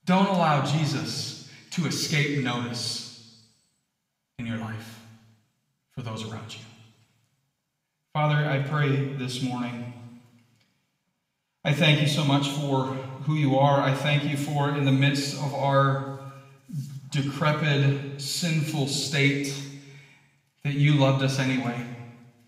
Don't allow Jesus to escape notice in your life for those around you. Father, I pray this morning. I thank you so much for who you are. I thank you for, in the midst of our decrepit, sinful state, that you loved us anyway.